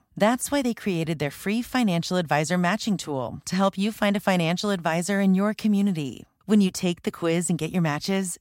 That's why they created their free financial advisor matching tool to help you find a financial advisor in your community. When you take the quiz and get your matches,